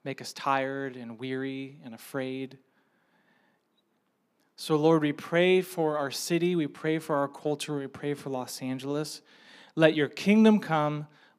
make us tired and weary and afraid. So, Lord, we pray for our city, we pray for our culture, we pray for Los Angeles. Let your kingdom come,